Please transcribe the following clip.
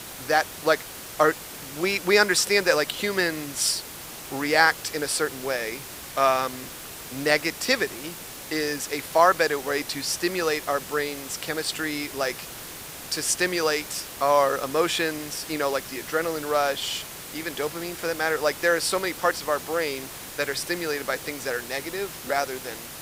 that like our we we understand that like humans react in a certain way um, negativity is a far better way to stimulate our brain's chemistry like to stimulate our emotions you know like the adrenaline rush, even dopamine for that matter like there are so many parts of our brain that are stimulated by things that are negative rather than